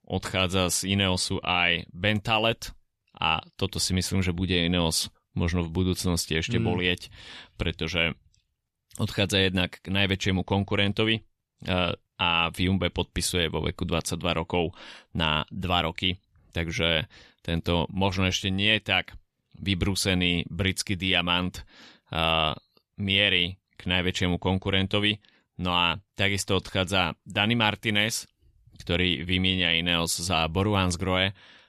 odchádza z Ineosu aj Bentalet a toto si myslím, že bude Ineos možno v budúcnosti ešte bolieť, pretože odchádza jednak k najväčšiemu konkurentovi a v Jumbe podpisuje vo veku 22 rokov na 2 roky. Takže tento možno ešte nie je tak vybrúsený britský diamant uh, miery k najväčšiemu konkurentovi. No a takisto odchádza Danny Martinez, ktorý vymienia Ineos za Boru Hansgrohe,